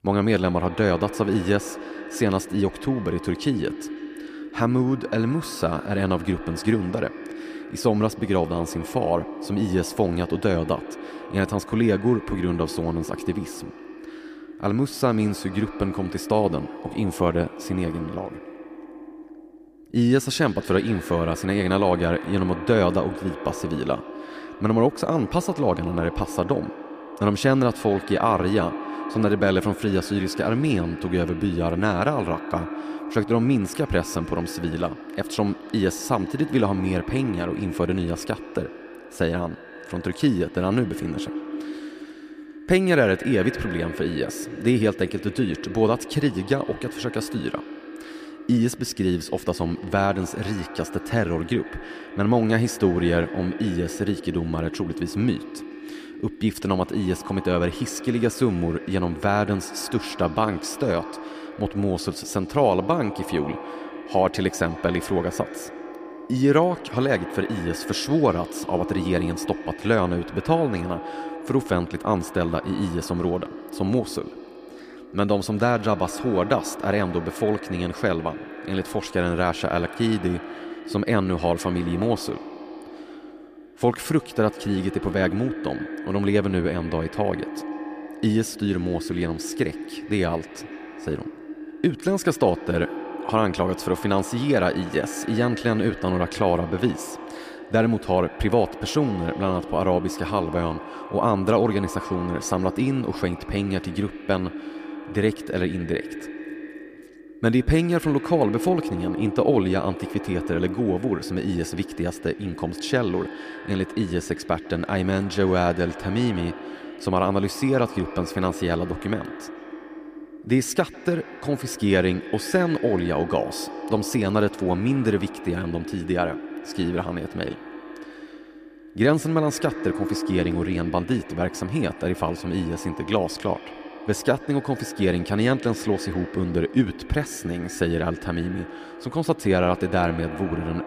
Många medlemmar har dödats av IS senast i oktober i Turkiet. Hamoud El Moussa är en av gruppens grundare. I somras begravde han sin far som IS fångat och dödat enligt hans kollegor på grund av sonens aktivism. Al Mussa minns hur gruppen kom till staden och införde sin egen lag. IS har kämpat för att införa sina egna lagar genom att döda och gripa civila. Men de har också anpassat lagarna när det passar dem. När de känner att folk är arga, som när rebeller från fria syriska armén tog över byar nära al-Raqqa, försökte de minska pressen på de civila eftersom IS samtidigt ville ha mer pengar och införde nya skatter, säger han från Turkiet, där han nu befinner sig. Pengar är ett evigt problem för IS. Det är helt enkelt dyrt både att kriga och att försöka styra. IS beskrivs ofta som världens rikaste terrorgrupp men många historier om IS rikedomar är troligtvis myt. Uppgiften om att IS kommit över hiskeliga summor genom världens största bankstöt mot Mosuls centralbank i fjol har till exempel ifrågasatts. I Irak har läget för IS försvårats av att regeringen stoppat löneutbetalningarna för offentligt anställda i IS-områden, som Mosul. Men de som där drabbas hårdast är ändå befolkningen själva, enligt forskaren Rasha Alakidi, som ännu har familj i Mosul. Folk fruktar att kriget är på väg mot dem och de lever nu en dag i taget. IS styr Mosul genom skräck. Det är allt, säger hon. Utländska stater har anklagats för att finansiera IS egentligen utan några klara bevis. Däremot har privatpersoner, bland annat på Arabiska halvön och andra organisationer, samlat in och skänkt pengar till gruppen direkt eller indirekt. Men det är pengar från lokalbefolkningen, inte olja, antikviteter eller gåvor som är IS viktigaste inkomstkällor enligt IS-experten Ayman Jawad el-Tamimi som har analyserat gruppens finansiella dokument. Det är skatter, konfiskering och sen olja och gas, de senare två mindre viktiga än de tidigare, skriver han i ett mejl. Gränsen mellan skatter, konfiskering och ren banditverksamhet är i fall som IS inte glasklart. Beskattning och konfiskering kan egentligen slås ihop under utpressning, säger al-Tamimi som konstaterar att det därmed vore den